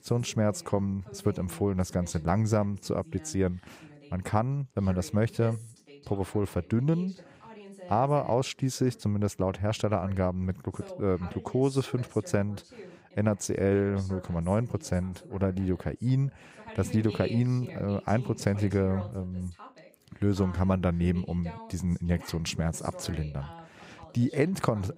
kommen. Es wird empfohlen, das Ganze langsam zu applizieren. Man kann, wenn man das möchte, Propofol verdünnen, aber ausschließlich, zumindest laut Herstellerangaben, mit, Gluc- äh, mit Glucose 5%, NaCl 0,9% oder Lidokain. Das Lidokain 1%ige äh, Lösungen kann man dann nehmen, um diesen Injektionsschmerz abzulindern. Die